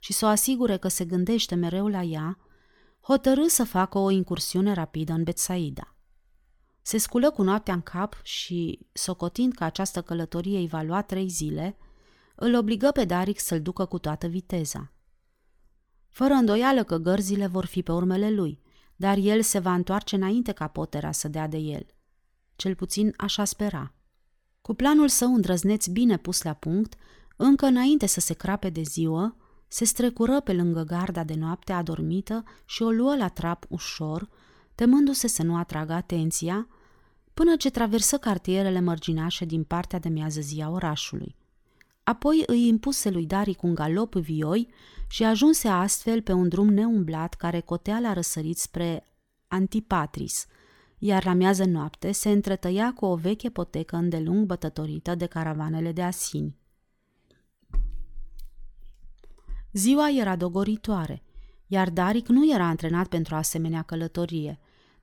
și să o asigure că se gândește mereu la ea, hotărâ să facă o incursiune rapidă în Betsaida. Se sculă cu noaptea în cap și, socotind că această călătorie îi va lua trei zile, îl obligă pe Daric să-l ducă cu toată viteza. Fără îndoială că gărzile vor fi pe urmele lui, dar el se va întoarce înainte ca Potera să dea de el. Cel puțin, așa spera. Cu planul său îndrăzneț bine pus la punct, încă înainte să se crape de ziua, se strecură pe lângă garda de noapte adormită și o luă la trap ușor, temându-se să nu atragă atenția, până ce traversă cartierele mărginașe din partea de miază zi orașului. Apoi îi impuse lui Dari cu un galop vioi și ajunse astfel pe un drum neumblat care cotea la răsărit spre Antipatris, iar la noapte se întrătăia cu o veche potecă îndelung bătătorită de caravanele de asini. Ziua era dogoritoare, iar Daric nu era antrenat pentru asemenea călătorie,